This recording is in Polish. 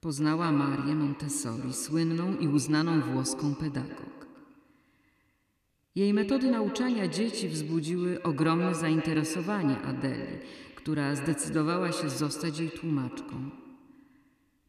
poznała Marię Montessori, słynną i uznaną włoską pedagog. Jej metody nauczania dzieci wzbudziły ogromne zainteresowanie Adeli, która zdecydowała się zostać jej tłumaczką.